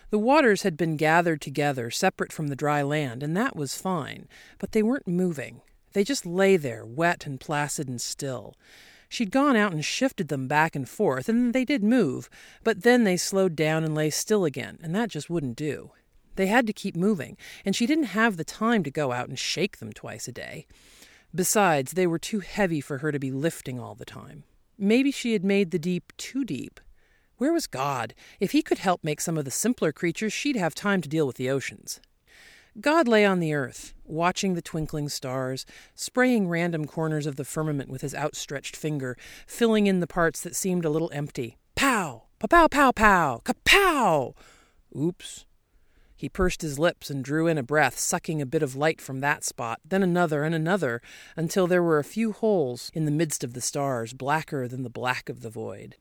The waters had been gathered together, separate from the dry land, and that was fine, but they weren't moving. They just lay there, wet and placid and still. She'd gone out and shifted them back and forth, and they did move, but then they slowed down and lay still again, and that just wouldn't do. They had to keep moving, and she didn't have the time to go out and shake them twice a day. Besides, they were too heavy for her to be lifting all the time. Maybe she had made the deep too deep. Where was God? If He could help make some of the simpler creatures, she'd have time to deal with the oceans. God lay on the earth, watching the twinkling stars, spraying random corners of the firmament with his outstretched finger, filling in the parts that seemed a little empty. Pow, pa-pow, pow, pow, kapow. Oops. He pursed his lips and drew in a breath, sucking a bit of light from that spot, then another and another, until there were a few holes in the midst of the stars, blacker than the black of the void.